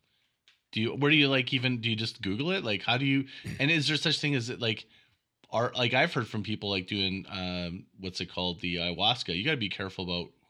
do you? Where do you like? Even do you just Google it? Like, how do you? And is there such thing as it? Like. Are, like I've heard from people like doing um, what's it called the ayahuasca. You got to be careful about